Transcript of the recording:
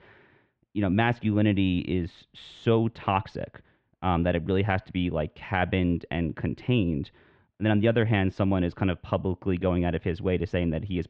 you know masculinity is so toxic um, that it really has to be like cabined and contained and then on the other hand someone is kind of publicly going out of his way to saying that he is